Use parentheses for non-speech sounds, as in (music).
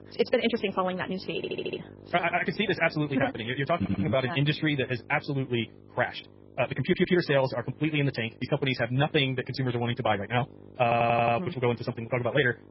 it's been interesting following that news feed so, I, I, I could see this absolutely (laughs) happening you're, you're talking mm-hmm. about an yeah. industry that has absolutely crashed uh, the computer sales are completely in the tank. These companies have nothing that consumers are wanting to buy right now, uh, mm-hmm. which we'll go into something we'll talk about later.